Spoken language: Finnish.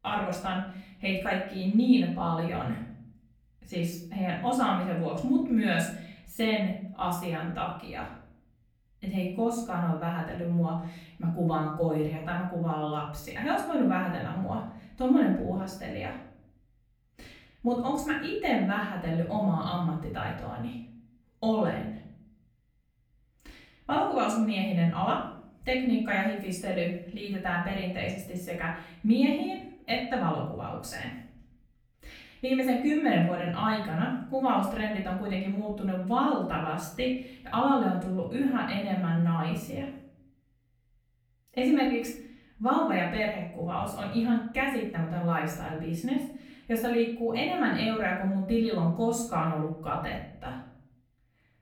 arvostan heitä kaikkiin niin paljon, siis heidän osaamisen vuoksi, mutta myös sen asian takia, että he ei koskaan ole vähätellyt mua, että mä kuvaan koiria tai mä kuvaan lapsia. He olisivat voinut vähätellä mua. Tuommoinen puuhastelija. Mutta onko mä itse vähätellyt omaa ammattitaitoani? Olen. Valokuvaus on miehinen ala. Tekniikka ja hifistely liitetään perinteisesti sekä miehiin että valokuvaukseen. Viimeisen kymmenen vuoden aikana kuvaustrendit on kuitenkin muuttunut valtavasti ja alalle on tullut yhä enemmän naisia. Esimerkiksi vauva- ja perhekuvaus on ihan käsittämätön lifestyle business jossa liikkuu enemmän euroja kuin mun tilillä on koskaan ollut katetta.